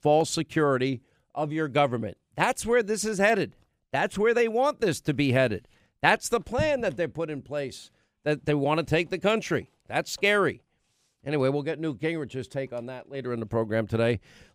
false security of your government. That's where this is headed. That's where they want this to be headed. That's the plan that they put in place. That they want to take the country—that's scary. Anyway, we'll get Newt Gingrich's take on that later in the program today.